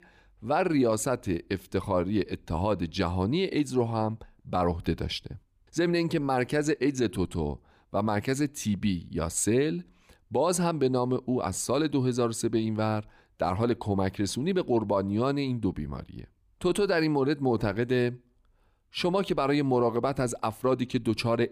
و ریاست افتخاری اتحاد جهانی ایدز رو هم بر عهده داشته ضمن که مرکز ایدز توتو و مرکز تیبی یا سل باز هم به نام او از سال 2003 به این ور در حال کمک رسونی به قربانیان این دو بیماریه توتو در این مورد معتقده شما که برای مراقبت از افرادی که دچار